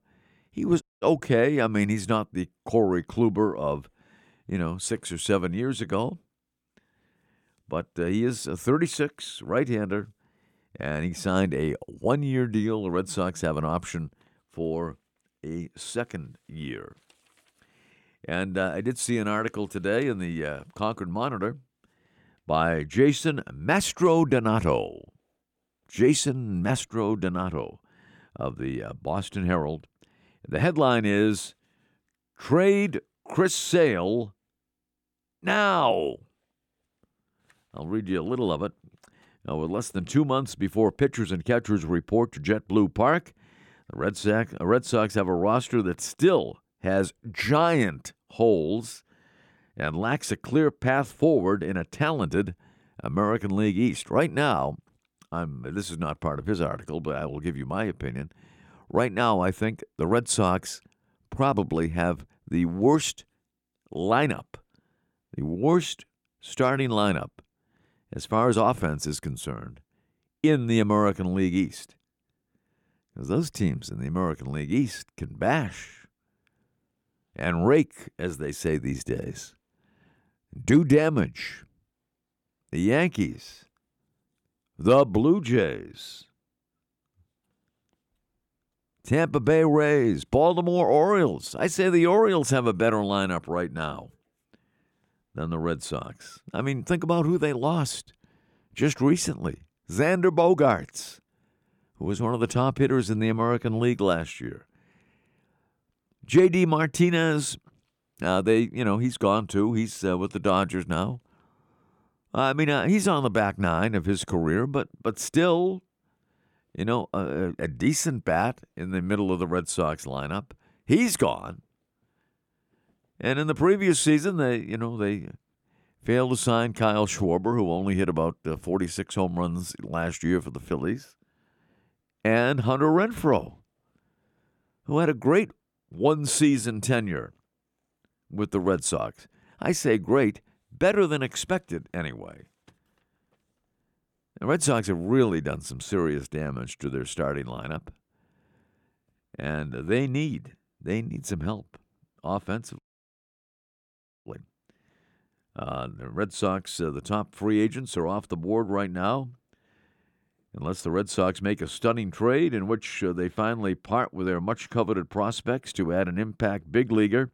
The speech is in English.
he was okay. I mean, he's not the Corey Kluber of, you know, six or seven years ago. But uh, he is a 36 right-hander, and he signed a one-year deal. The Red Sox have an option for a second year. And uh, I did see an article today in the uh, Concord Monitor by Jason Mastro Donato. Jason Mastro Donato of the uh, Boston Herald. The headline is Trade Chris Sale Now. I'll read you a little of it. Now, with less than two months before pitchers and catchers report to JetBlue Park, the Red Sox have a roster that still has giant holes and lacks a clear path forward in a talented American League East. Right now, I'm, this is not part of his article, but I will give you my opinion. Right now, I think the Red Sox probably have the worst lineup, the worst starting lineup, as far as offense is concerned, in the American League East. Because those teams in the American League East can bash and rake, as they say these days, do damage. The Yankees. The Blue Jays. Tampa Bay Rays, Baltimore Orioles. I say the Orioles have a better lineup right now than the Red Sox. I mean, think about who they lost just recently. Xander Bogarts, who was one of the top hitters in the American League last year. J.D Martinez, uh, they you know he's gone too. He's uh, with the Dodgers now. I mean uh, he's on the back nine of his career but, but still you know a, a decent bat in the middle of the Red Sox lineup he's gone and in the previous season they you know they failed to sign Kyle Schwarber who only hit about 46 home runs last year for the Phillies and Hunter Renfro who had a great one season tenure with the Red Sox I say great better than expected anyway the red sox have really done some serious damage to their starting lineup and they need they need some help offensively uh, the red sox uh, the top free agents are off the board right now unless the red sox make a stunning trade in which uh, they finally part with their much coveted prospects to add an impact big leaguer